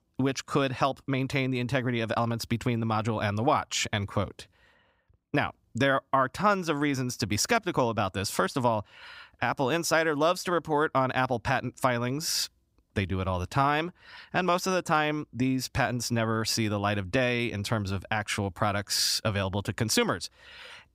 which could help maintain the integrity of elements between the module and the watch end quote now there are tons of reasons to be skeptical about this. First of all, Apple Insider loves to report on Apple patent filings. They do it all the time. And most of the time, these patents never see the light of day in terms of actual products available to consumers.